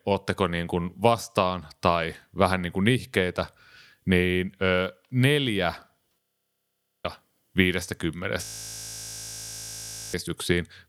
ootteko niin kuin vastaan tai vähän niin kuin nihkeitä, niin ö, neljä senaattoria viidestä kymmenestä kiristyksiin